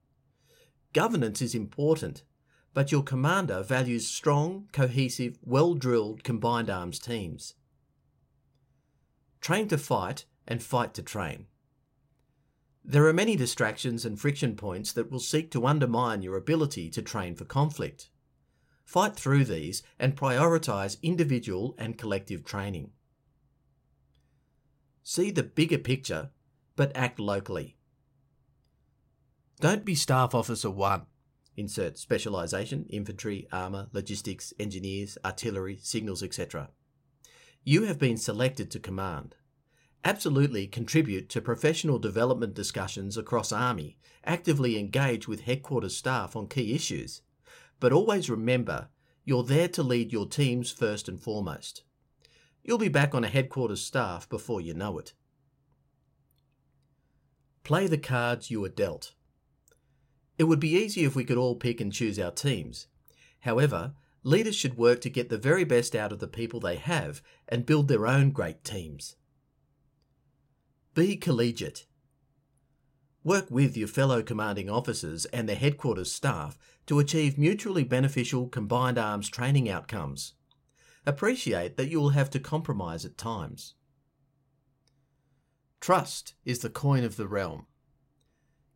Governance is important, but your commander values strong, cohesive, well drilled combined arms teams. Train to fight and fight to train. There are many distractions and friction points that will seek to undermine your ability to train for conflict. Fight through these and prioritise individual and collective training. See the bigger picture, but act locally. Don't be Staff Officer 1. Insert Specialisation, Infantry, Armour, Logistics, Engineers, Artillery, Signals, etc. You have been selected to command. Absolutely contribute to professional development discussions across Army, actively engage with Headquarters staff on key issues. But always remember, you're there to lead your teams first and foremost. You'll be back on a Headquarters staff before you know it. Play the cards you are dealt. It would be easy if we could all pick and choose our teams. However, leaders should work to get the very best out of the people they have and build their own great teams. Be collegiate. Work with your fellow commanding officers and the headquarters staff to achieve mutually beneficial combined arms training outcomes. Appreciate that you will have to compromise at times. Trust is the coin of the realm.